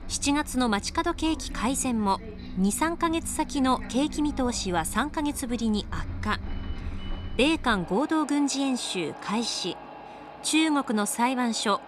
月の街角景気改善も、2、3ヶ月先の景気見通しは3ヶ月ぶりに悪化。米韓合同軍事演習開始。中国の裁判所